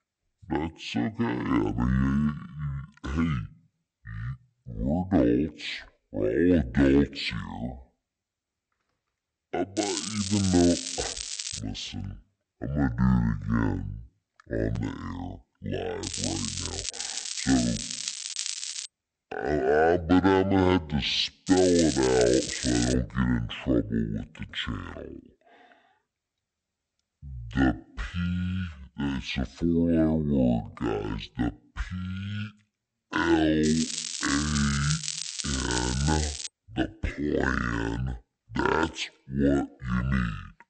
that's okay i mean you, you, hey you, we're adults we're all adults here but even though, listen, I'm going to do it again on the air live right now. So, I, I, but I'm going to have to spell it out so I don't get in trouble with the channel. The P—it's a four-letter word, guys. The P P-L-A-N, L A N—the plan—that's what you need,